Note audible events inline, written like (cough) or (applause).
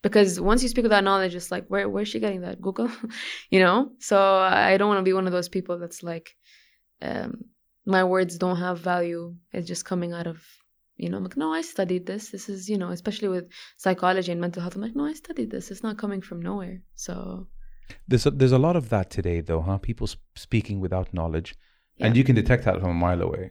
because once you speak without knowledge it's like where where's she getting that google (laughs) you know so i don't want to be one of those people that's like um, my words don't have value it's just coming out of you know, I'm like, no, I studied this. This is, you know, especially with psychology and mental health. I'm like, no, I studied this. It's not coming from nowhere. So there's a, there's a lot of that today, though, huh? People sp- speaking without knowledge, yeah. and you can detect that from a mile away.